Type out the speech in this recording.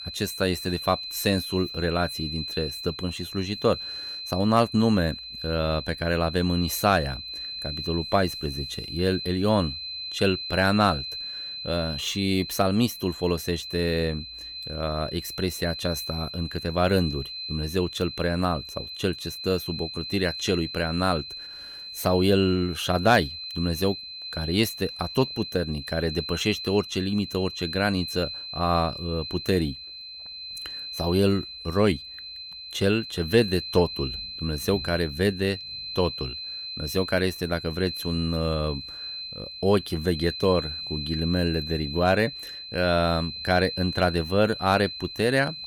Acesta este, de fapt, sensul relației dintre stăpân și slujitor. Sau un alt nume uh, pe care îl avem în Isaia, capitolul 14, el Elion, cel preanalt. Uh, și psalmistul folosește expresia aceasta în câteva rânduri Dumnezeu cel preanalt sau cel ce stă sub ocrutirea celui preanalt sau el șadai Dumnezeu care este atotputernic care depășește orice limită orice graniță a uh, puterii sau el roi cel ce vede totul Dumnezeu care vede totul Dumnezeu care este dacă vreți un... Uh, ochi vegetor cu ghilimele de rigoare, care într-adevăr are puterea,